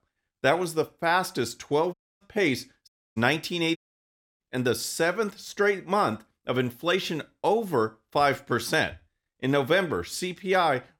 That was the fastest 12 pace 1982 and the seventh straight month of inflation over 5%. In November, CPI